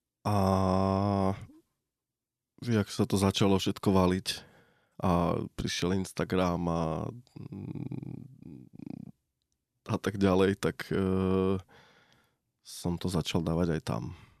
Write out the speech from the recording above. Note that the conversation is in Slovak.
A jak sa to začalo všetko valiť a prišiel Instagram a a tak ďalej, tak e, som to začal dávať aj tam.